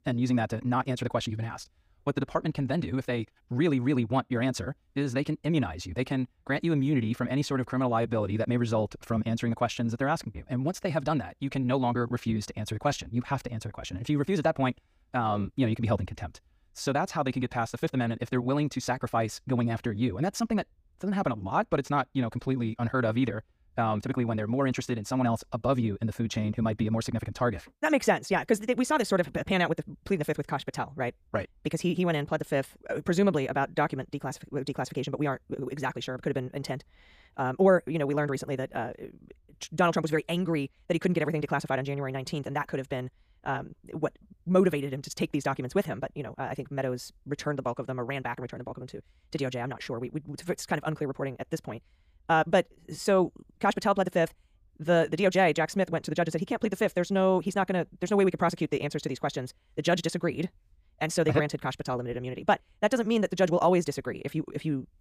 and using that to not answer the question you've been asked. What the department can then do if they really, really want your answer is they can immunize you. They can grant you immunity from any sort of criminal liability that may result from answering the questions that they're asking you. And once they have done that, you can no longer refuse to answer the question. You have to answer the question. And if you refuse at that point, um, you know, you can be held in contempt. So that's how they can get past the 5th Amendment if they're willing to sacrifice going after you. And that's something that it doesn't happen a lot, but it's not, you know, completely unheard of either. Um, typically when they're more interested in someone else above you in the food chain who might be a more significant target. That makes sense. Yeah. Because we saw this sort of pan out with the pleading the fifth with Kash Patel. Right. Right. Because he, he went in, pled the fifth, uh, presumably about document declassif- declassification, but we aren't exactly sure. It could have been intent. Um, or, you know, we learned recently that uh, Donald Trump was very angry that he couldn't get everything declassified on January 19th, and that could have been um, what motivated him to take these documents with him. But, you know, uh, I think Meadows returned the bulk of them or ran back and returned the bulk of them to, to DOJ. I'm not sure. We, we, it's, it's kind of unclear reporting at this point. Uh, but so Kash Patel pled the fifth the the doj jack smith went to the judge and said he can't plead the fifth there's no he's not gonna there's no way we could prosecute the answers to these questions the judge disagreed and so they uh-huh. granted kash patel limited immunity but that doesn't mean that the judge will always disagree if you if you